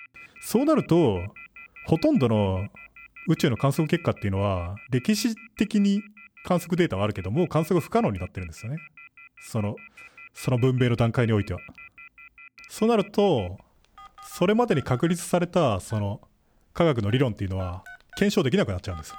そうなるとほとんどの宇宙の観測結果っていうのは歴史的に観測データはあるけども観測不可能になってるんですよねそのその分明の段階においてはそうなるとそれまでに確立されたその科学の理論っていうのは検証できなくなっちゃうんです